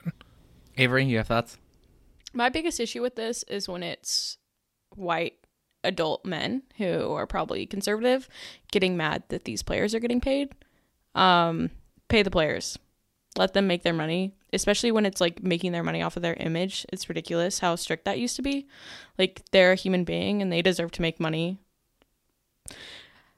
Avery, you have thoughts. My biggest issue with this is when it's white adult men who are probably conservative getting mad that these players are getting paid. Um, pay the players. Let them make their money. Especially when it's like making their money off of their image. It's ridiculous how strict that used to be. Like, they're a human being and they deserve to make money.